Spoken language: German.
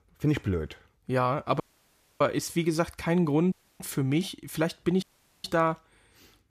Finde ich blöd. Ja, aber ist wie gesagt kein Grund für mich. Vielleicht bin ich da